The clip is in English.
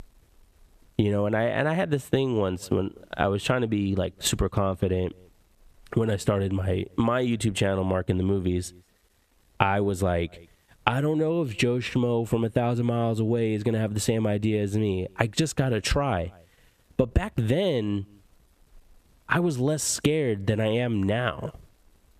You know, and I and I had this thing once when I was trying to be like super confident when I started my my YouTube channel, Mark in the Movies. I was like, I don't know if Joe Schmo from a thousand miles away is gonna have the same idea as me. I just gotta try. But back then, I was less scared than I am now.